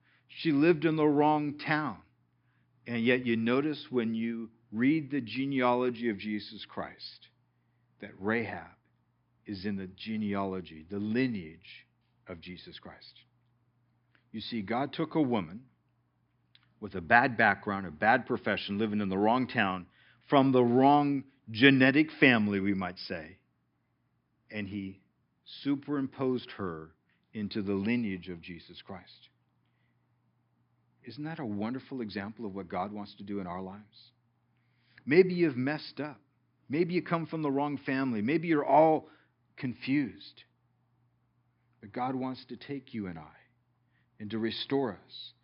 she lived in the wrong town and yet you notice when you Read the genealogy of Jesus Christ, that Rahab is in the genealogy, the lineage of Jesus Christ. You see, God took a woman with a bad background, a bad profession, living in the wrong town, from the wrong genetic family, we might say, and He superimposed her into the lineage of Jesus Christ. Isn't that a wonderful example of what God wants to do in our lives? Maybe you've messed up. Maybe you come from the wrong family. Maybe you're all confused. But God wants to take you and I and to restore us,